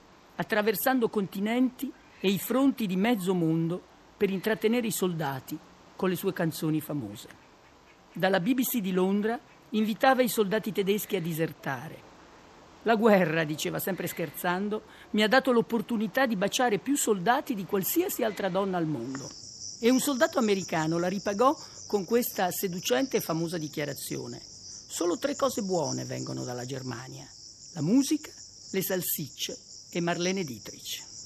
attraversando continenti e i fronti di mezzo mondo per intrattenere i soldati con le sue canzoni famose. Dalla BBC di Londra invitava i soldati tedeschi a disertare. La guerra, diceva sempre scherzando, mi ha dato l'opportunità di baciare più soldati di qualsiasi altra donna al mondo. E un soldato americano la ripagò con questa seducente e famosa dichiarazione. Solo tre cose buone vengono dalla Germania la musica, le salsicce e Marlene Dietrich.